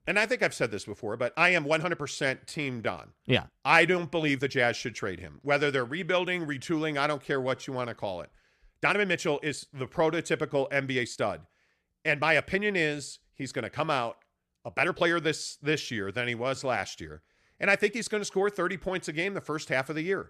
and I think I've said this before, but I am one hundred percent team Don. Yeah. I don't believe the Jazz should trade him. Whether they're rebuilding, retooling, I don't care what you want to call it. Donovan Mitchell is the prototypical NBA stud. And my opinion is he's gonna come out a better player this, this year than he was last year. And I think he's gonna score 30 points a game the first half of the year.